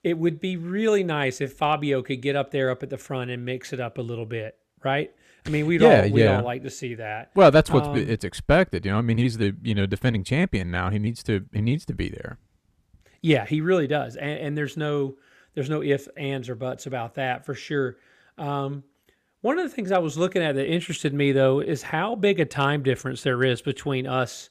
It would be really nice if Fabio could get up there, up at the front, and mix it up a little bit, right? I mean, we don't we don't like to see that. Well, that's what um, it's expected, you know. I mean, he's the you know defending champion now. He needs to he needs to be there. Yeah, he really does. And, and there's no there's no ifs, ands, or buts about that for sure. Um, one of the things I was looking at that interested me though is how big a time difference there is between us